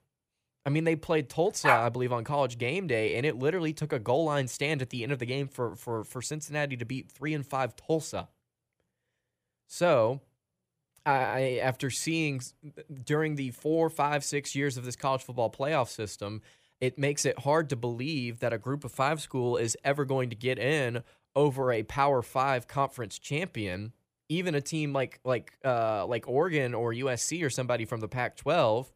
I mean, they played Tulsa, I believe, on College Game Day, and it literally took a goal line stand at the end of the game for for for Cincinnati to beat three and five Tulsa. So. I, after seeing during the four, five, six years of this college football playoff system, it makes it hard to believe that a group of five school is ever going to get in over a power five conference champion, even a team like like uh, like Oregon or USC or somebody from the Pac twelve,